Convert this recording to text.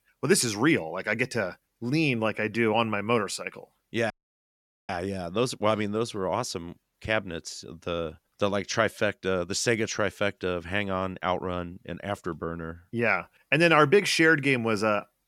well this is real like i get to lean like i do on my motorcycle yeah yeah those well i mean those were awesome cabinets the the like trifecta the sega trifecta of hang on outrun and afterburner yeah and then our big shared game was uh